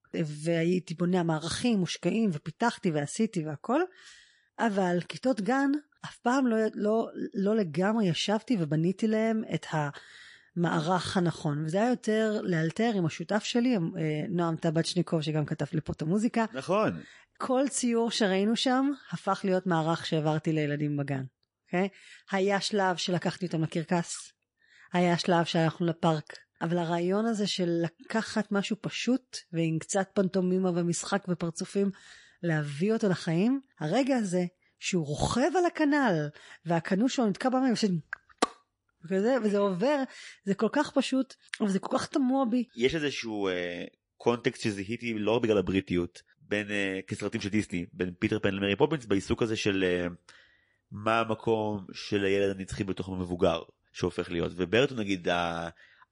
והייתי בונה מערכים, מושקעים, ופיתחתי ועשיתי והכול, אבל כיתות גן, אף פעם לא, לא, לא לגמרי ישבתי ובניתי להם את המערך הנכון. וזה היה יותר לאלתר עם השותף שלי, נועם טבצ'ניקוב, שגם כתב לי פה את המוזיקה. נכון. כל ציור שראינו שם, הפך להיות מערך שעברתי לילדים בגן, אוקיי? Okay? היה שלב שלקחתי אותם לקרקס, היה שלב שהלכנו לפארק. אבל הרעיון הזה של לקחת משהו פשוט ועם קצת פנטומימה ומשחק ופרצופים להביא אותו לחיים הרגע הזה שהוא רוכב על הכנל והכנוש שלו נתקע במים פשוט, וכזה, וזה עובר זה כל כך פשוט וזה כל כך תמוה בי יש איזשהו שהוא אה, קונטקסט שזהיתי לא רק בגלל הבריטיות בין אה, כסרטים של דיסני בין פיטר פן למרי פופינס בעיסוק הזה של אה, מה המקום של הילד הנצחי בתוך המבוגר שהופך להיות וברט הוא נגיד. אה,